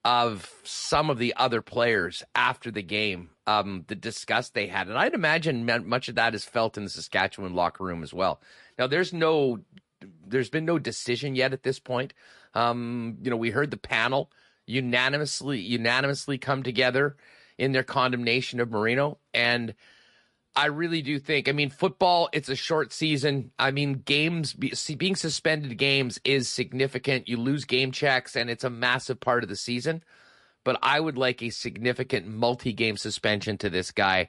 of some of the other players after the game um the disgust they had and i'd imagine much of that is felt in the Saskatchewan locker room as well now there's no there's been no decision yet at this point um, you know we heard the panel unanimously unanimously come together in their condemnation of marino and i really do think i mean football it's a short season i mean games be, see, being suspended games is significant you lose game checks and it's a massive part of the season but i would like a significant multi-game suspension to this guy